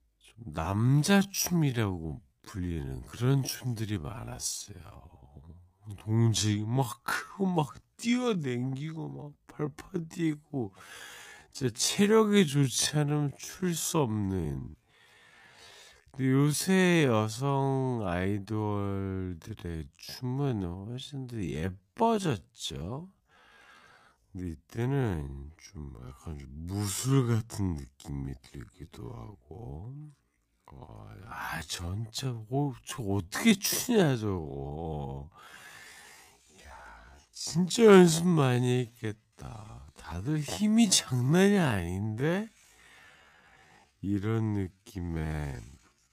좀 남자춤이라고 불리는 그런 춤들이 많았어요. 동작이 막 크고 막 뛰어댕기고 막 펄펄뛰고 체력이 좋지 않으면 출수 없는 요새 여성 아이돌들의 춤은 훨씬 더 예뻐졌죠. 근데 이때는 좀 약간 무술 같은 느낌이 들기도 하고, 아전짜저 어, 어떻게 추냐 저거, 야 진짜 연습 많이 했겠다. 다들 힘이 장난이 아닌데 이런 느낌의